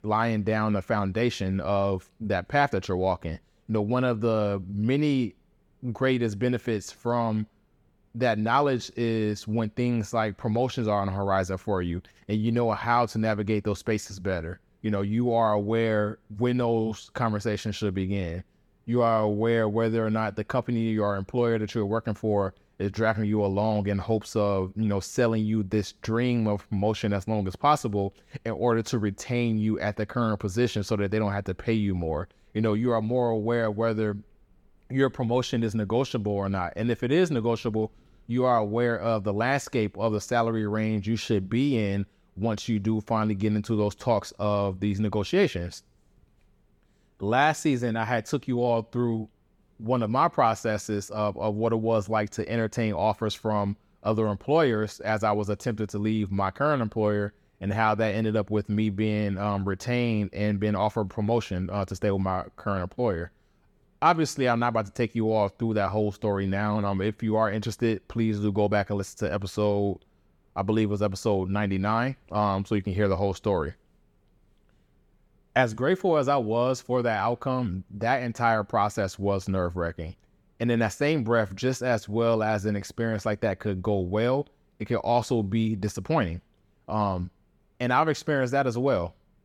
lying down the foundation of that path that you're walking. You know, one of the many greatest benefits from that knowledge is when things like promotions are on the horizon for you and you know how to navigate those spaces better. You know, you are aware when those conversations should begin. You are aware whether or not the company your employer that you're working for is drafting you along in hopes of, you know, selling you this dream of promotion as long as possible in order to retain you at the current position so that they don't have to pay you more. You know, you are more aware whether your promotion is negotiable or not, and if it is negotiable, you are aware of the landscape of the salary range you should be in once you do finally get into those talks of these negotiations. Last season, I had took you all through one of my processes of, of what it was like to entertain offers from other employers as I was attempted to leave my current employer and how that ended up with me being um, retained and being offered promotion uh, to stay with my current employer. Obviously I'm not about to take you all through that whole story now and um, if you are interested, please do go back and listen to episode I believe it was episode 99 um so you can hear the whole story. as grateful as I was for that outcome, that entire process was nerve-wracking and in that same breath just as well as an experience like that could go well, it could also be disappointing um and I've experienced that as well